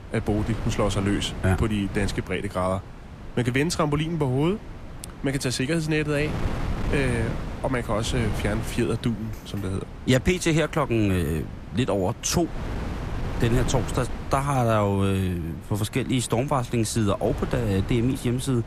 at Bodil slår sig løs ja. på de danske bredde grader. Man kan vende trampolinen på hovedet. Man kan tage sikkerhedsnettet af. Øh, og man kan også øh, fjerne fjederduen, som det hedder. Ja, PT her klokken øh, lidt over to Den her torsdag, der har der jo øh, på forskellige stormvarslingssider og på øh, DMI's hjemmeside,